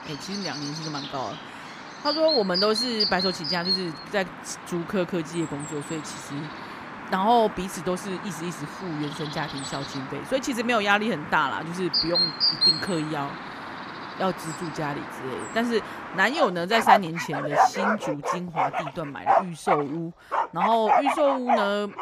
。诶、欸，其实两年薪都蛮高了。他说：“我们都是白手起家，就是在竹科科技的工作，所以其实，然后彼此都是一直一直付原生家庭孝亲费，所以其实没有压力很大啦，就是不用一定刻意要要资助家里之类的。但是男友呢，在三年前的新竹精华地段买了预售屋，然后预售屋呢